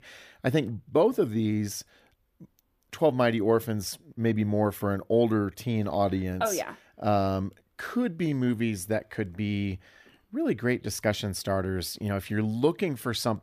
I think both of these 12 mighty orphans, maybe more for an older teen audience, oh, yeah. um, could be movies that could be really great discussion starters. You know, if you're looking for